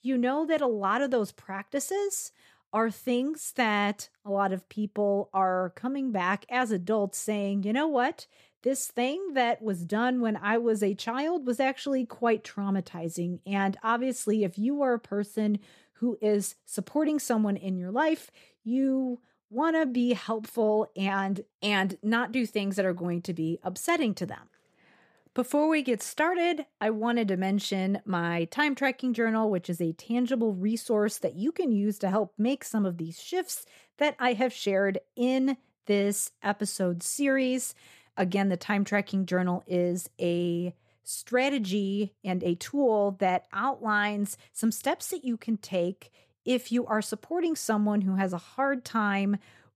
you know that a lot of those practices are things that a lot of people are coming back as adults saying, you know what? This thing that was done when I was a child was actually quite traumatizing and obviously if you are a person who is supporting someone in your life, you want to be helpful and and not do things that are going to be upsetting to them. Before we get started, I wanted to mention my time tracking journal which is a tangible resource that you can use to help make some of these shifts that I have shared in this episode series. Again, the Time Tracking Journal is a strategy and a tool that outlines some steps that you can take if you are supporting someone who has a hard time